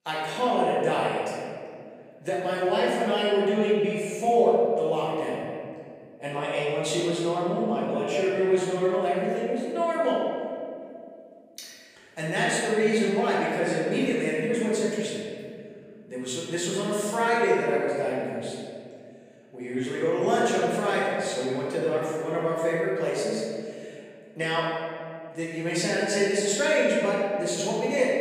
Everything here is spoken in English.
I call it a diet that my wife and I were doing before the lockdown. And my A1C was normal, my blood sugar was normal, everything was normal. And that's the reason why, because immediately, and here's what's interesting. Was, this was on a Friday that I was diagnosed. We usually go to lunch on Fridays. So we went to the, our, one of our favorite places. Now, the, you may say, say this is strange, but this is what we did.